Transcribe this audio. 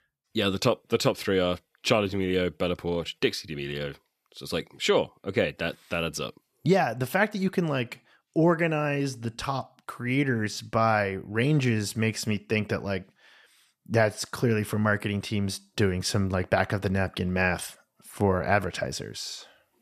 Yeah, the top the top three are Charlie D'Amelio, Bella Port, Dixie D'Amelio. So it's like, sure, okay, that that adds up. Yeah, the fact that you can like organize the top creators by ranges makes me think that like that's clearly for marketing teams doing some like back of the napkin math for advertisers.